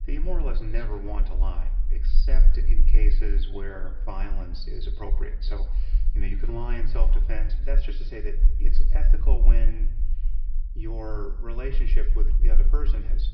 that you more or less never want to lie, except in cases where violence is appropriate. So, you know, you can lie in self-defense. That's just to say that it's ethical when your relationship with the other person has